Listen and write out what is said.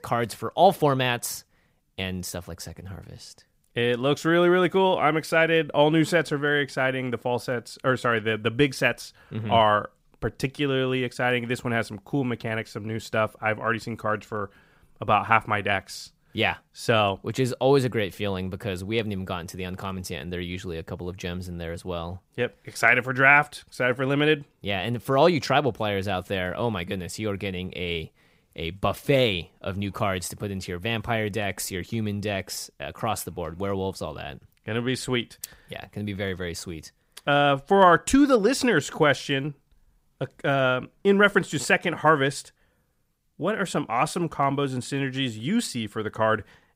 cards for all formats and stuff like Second Harvest. It looks really really cool. I'm excited. All new sets are very exciting. The fall sets, or sorry, the, the big sets mm-hmm. are. Particularly exciting. This one has some cool mechanics, some new stuff. I've already seen cards for about half my decks. Yeah, so which is always a great feeling because we haven't even gotten to the uncommons yet, and there are usually a couple of gems in there as well. Yep, excited for draft. Excited for limited. Yeah, and for all you tribal players out there, oh my goodness, you are getting a a buffet of new cards to put into your vampire decks, your human decks, across the board, werewolves, all that. Going to be sweet. Yeah, going to be very, very sweet. Uh, for our to the listeners question. Uh, in reference to Second Harvest, what are some awesome combos and synergies you see for the card,